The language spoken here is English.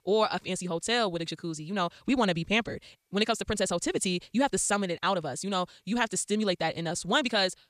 or a fancy hotel with a jacuzzi, you know, we wanna be pampered. When it comes to Princess Hotivity, you have to summon it out of us. You know, you have to stimulate that in us. One, because